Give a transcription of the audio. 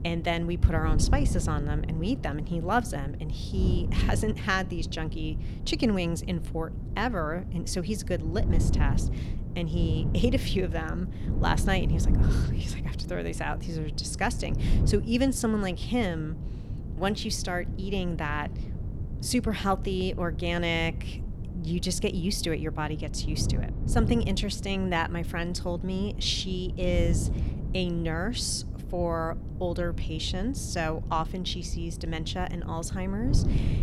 And then we put our own spices on them, and we eat them, and he loves them. And he hasn't had these junky chicken wings in forever, and so he's a good litmus test. And he ate a few of them last night, and he was like, oh, he's like, I have to throw these out. These are disgusting. So even someone like him, once you start eating that super healthy, organic, you just get used to it, your body gets used to it. Something interesting that my friend told me she is a nurse for older patients, so often she sees dementia and Alzheimer's.